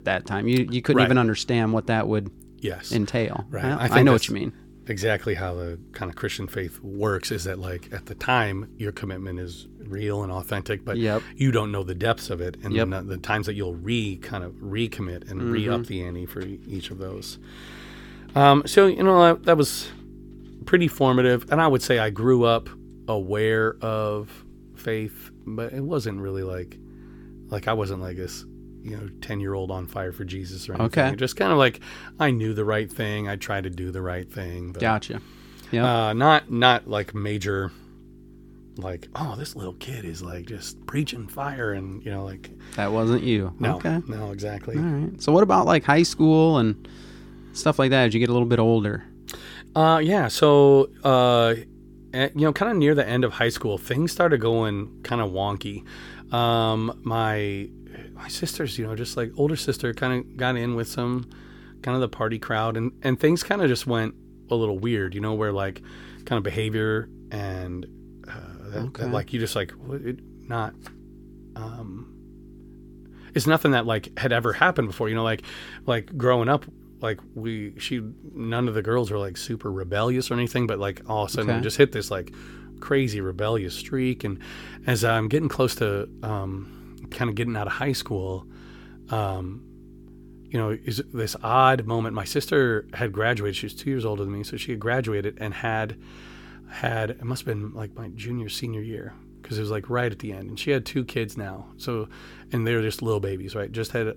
that time. You, you couldn't right. even understand what that would yes entail. Right. Well, I, I know what you mean. Exactly how the kind of Christian faith works is that, like, at the time your commitment is real and authentic, but yep. you don't know the depths of it. And yep. then the times that you'll re kind of recommit and mm-hmm. re up the ante for e- each of those. Um, so, you know, I, that was pretty formative. And I would say I grew up aware of faith, but it wasn't really like, like, I wasn't like this. You know, ten year old on fire for Jesus or anything. Okay. Just kind of like, I knew the right thing. I tried to do the right thing. But, gotcha. Yeah. Uh, not not like major. Like, oh, this little kid is like just preaching fire and you know, like that wasn't you. No, okay. no, exactly. All right. So, what about like high school and stuff like that as you get a little bit older? Uh, yeah. So, uh, at, you know, kind of near the end of high school, things started going kind of wonky. Um, my my sister's, you know, just like older sister kind of got in with some kind of the party crowd and, and things kind of just went a little weird, you know, where like kind of behavior and, uh, that, okay. that like you just like it not, um, it's nothing that like had ever happened before, you know, like, like growing up, like we, she, none of the girls were like super rebellious or anything, but like all of a sudden okay. we just hit this like crazy rebellious streak. And as I'm getting close to, um, kind of getting out of high school, um, you know, is this odd moment. My sister had graduated. She was two years older than me. So she had graduated and had, had, it must've been like my junior, senior year. Cause it was like right at the end. And she had two kids now. So, and they are just little babies, right? Just had